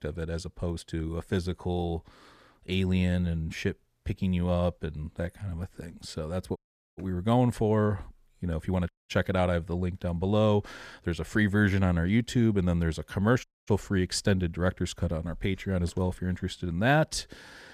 of it as opposed to a physical alien and ship picking you up and that kind of a thing so that's what we were going for you know, if you want to check it out, I have the link down below. There's a free version on our YouTube, and then there's a commercial-free extended director's cut on our Patreon as well. If you're interested in that,